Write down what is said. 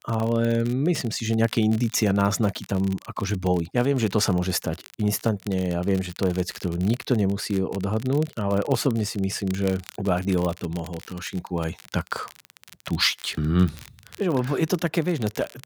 ale myslím si, že nejaké indicia, náznaky tam akože boli. Ja viem, že to sa môže stať instantne, ja viem, že to je vec, ktorú nikto nemusí odhadnúť, ale osobne si myslím, že Guardiola to mohol trošinku aj tak tušiť. Mm. je to také, vieš, no...